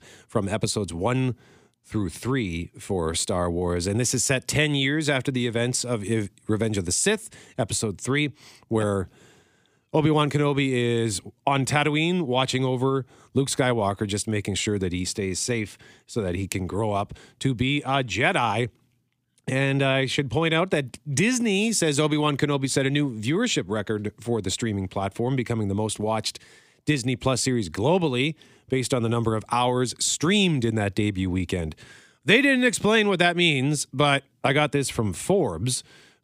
from episodes one through three for star wars and this is set 10 years after the events of I- revenge of the sith episode three where Obi-Wan Kenobi is on Tatooine watching over Luke Skywalker, just making sure that he stays safe so that he can grow up to be a Jedi. And I should point out that Disney says Obi-Wan Kenobi set a new viewership record for the streaming platform, becoming the most watched Disney Plus series globally based on the number of hours streamed in that debut weekend. They didn't explain what that means, but I got this from Forbes,